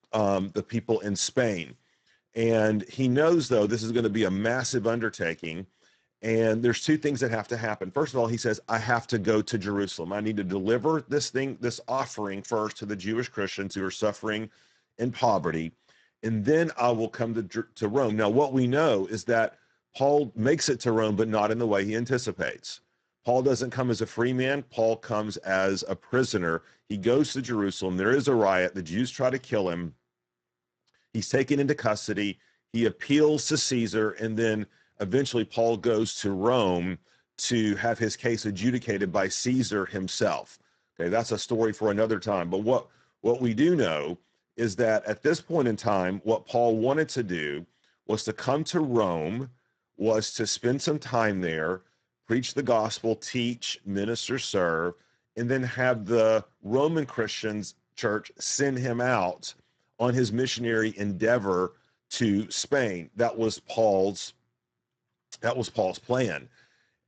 um, the people in Spain. And he knows, though, this is going to be a massive undertaking. And there's two things that have to happen. First of all, he says, I have to go to Jerusalem. I need to deliver this thing, this offering, first to the Jewish Christians who are suffering in poverty. And then I will come to, to Rome. Now, what we know is that Paul makes it to Rome, but not in the way he anticipates. Paul doesn't come as a free man, Paul comes as a prisoner. He goes to Jerusalem, there is a riot, the Jews try to kill him. He's taken into custody, he appeals to Caesar and then eventually Paul goes to Rome to have his case adjudicated by Caesar himself. Okay, that's a story for another time. But what what we do know is that at this point in time what Paul wanted to do was to come to Rome, was to spend some time there preach the gospel teach minister serve and then have the roman christians church send him out on his missionary endeavor to spain that was paul's that was paul's plan